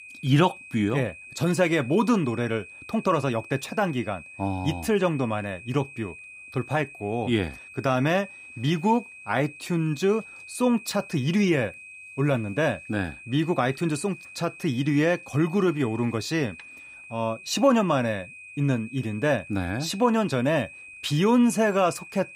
1억 뷰요? 예, 전 세계 모든 노래를 통틀어서 역대 최단 기간 어... 이틀 정도만에 1억 뷰 돌파했고 예. 그 다음에 미국 아이튠즈 송 차트 1위에 올랐는데 네. 미국 아이튠즈 송 차트 1위에 걸그룹이 오른 것이 어, 15년 만에. 있는 일인데 네. 15년 전에 비욘세가